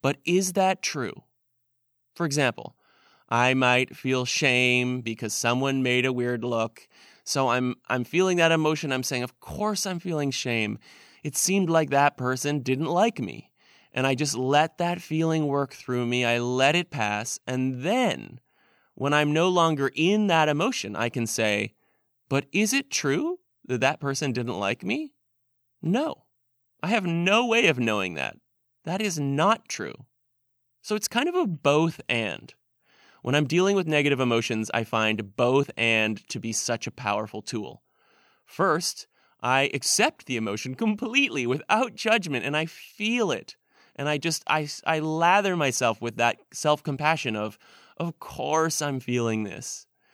But is that true? For example, I might feel shame because someone made a weird look. So I'm, I'm feeling that emotion. I'm saying, of course I'm feeling shame. It seemed like that person didn't like me. And I just let that feeling work through me. I let it pass. And then when I'm no longer in that emotion, I can say, but is it true that that person didn't like me? No, I have no way of knowing that. That is not true. So it's kind of a both and. When I'm dealing with negative emotions, I find both and to be such a powerful tool. First, I accept the emotion completely, without judgment, and I feel it. And I just I I lather myself with that self-compassion of, of course I'm feeling this.